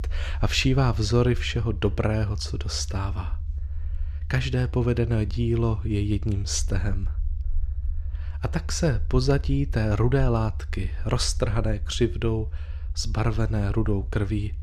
a všívá vzory všeho dobrého, co dostává. Každé povedené dílo je jedním stehem. A tak se pozadí té rudé látky, roztrhané křivdou, zbarvené rudou krví,